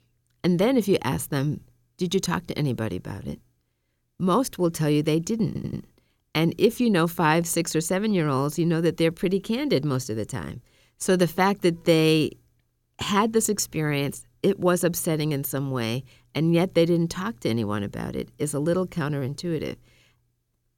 And then if you ask them, Did you talk to anybody about it? Most will tell you they didn't. And if you know five, six, or seven year olds, you know that they're pretty candid most of the time. So the fact that they had this experience, it was upsetting in some way, and yet they didn't talk to anyone about it is a little counterintuitive.